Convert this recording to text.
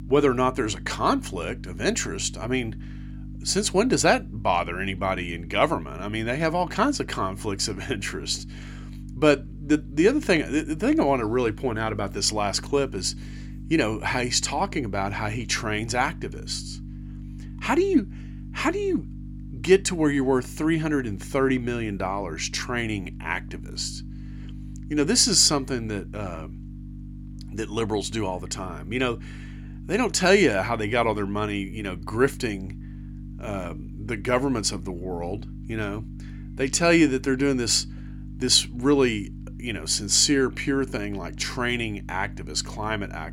whether or not there's a conflict of interest, I mean, since when does that bother anybody in government? I mean, they have all kinds of conflicts of interest. But the, the other thing, the thing I want to really point out about this last clip is, you know, how he's talking about how he trains activists. How do you how do you get to where you're worth three hundred and thirty million dollars training activists? You know, this is something that uh, that liberals do all the time. You know, they don't tell you how they got all their money. You know, grifting um, the governments of the world. You know, they tell you that they're doing this. This really you know, sincere, pure thing, like training activists, climate